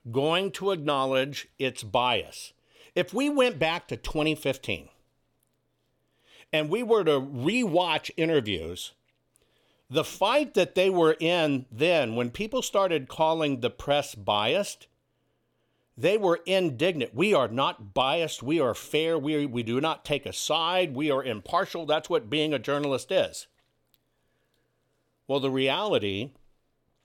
going to acknowledge its bias if we went back to 2015 and we were to re-watch interviews the fight that they were in then when people started calling the press biased they were indignant we are not biased we are fair we, are, we do not take a side we are impartial that's what being a journalist is well the reality